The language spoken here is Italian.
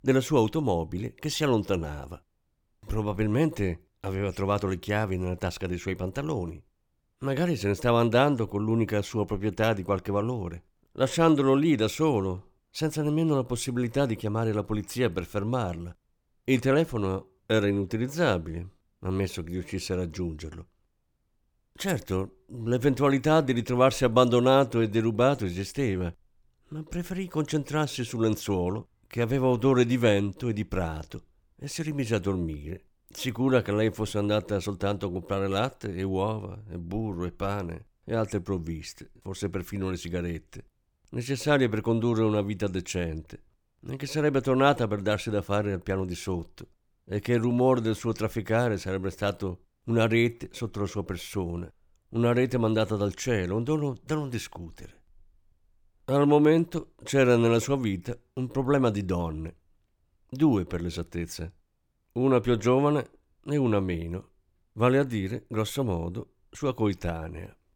della sua automobile che si allontanava. Probabilmente aveva trovato le chiavi nella tasca dei suoi pantaloni. Magari se ne stava andando con l'unica sua proprietà di qualche valore, lasciandolo lì da solo, senza nemmeno la possibilità di chiamare la polizia per fermarla. Il telefono... Era inutilizzabile, ammesso che riuscisse a raggiungerlo. Certo, l'eventualità di ritrovarsi abbandonato e derubato esisteva, ma preferì concentrarsi sul lenzuolo, che aveva odore di vento e di prato, e si rimise a dormire. Sicura che lei fosse andata soltanto a comprare latte e uova e burro e pane e altre provviste, forse perfino le sigarette, necessarie per condurre una vita decente, e che sarebbe tornata per darsi da fare al piano di sotto. E che il rumore del suo trafficare sarebbe stato una rete sotto la sua persona, una rete mandata dal cielo, un dono da non discutere. Al momento c'era nella sua vita un problema di donne, due per l'esattezza, una più giovane e una meno, vale a dire, grosso modo, sua coetanea,